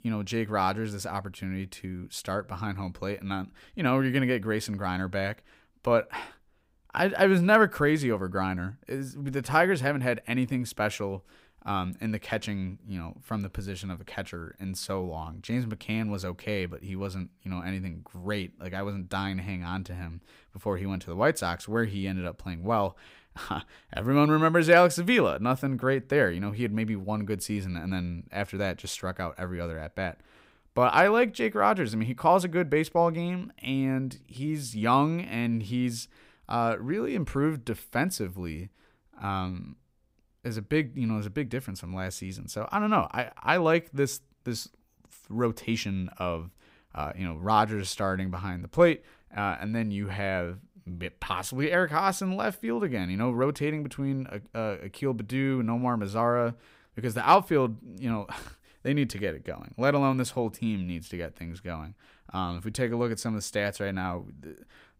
you know jake rogers this opportunity to start behind home plate and then you know you're gonna get grayson griner back but i, I was never crazy over griner was, the tigers haven't had anything special in um, the catching, you know, from the position of a catcher in so long. James McCann was okay, but he wasn't, you know, anything great. Like, I wasn't dying to hang on to him before he went to the White Sox, where he ended up playing well. Everyone remembers Alex Avila, nothing great there. You know, he had maybe one good season, and then after that just struck out every other at-bat. But I like Jake Rogers. I mean, he calls a good baseball game, and he's young, and he's uh, really improved defensively um is a big, you know, is a big difference from last season. So I don't know. I, I like this this rotation of, uh, you know, Rogers starting behind the plate, uh, and then you have possibly Eric the left field again. You know, rotating between uh, uh, Akeel Bedu, Nomar Mazzara, because the outfield, you know, they need to get it going. Let alone this whole team needs to get things going. Um, if we take a look at some of the stats right now,